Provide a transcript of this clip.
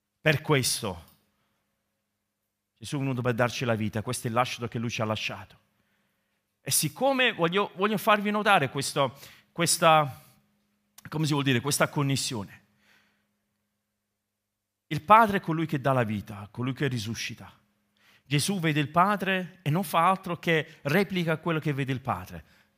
per questo. Gesù è venuto per darci la vita. Questo è l'ascito che lui ci ha lasciato. E siccome voglio, voglio farvi notare questa, questa, come si vuol dire, questa connessione, il Padre è colui che dà la vita, colui che risuscita. Gesù vede il Padre e non fa altro che replica quello che vede il Padre,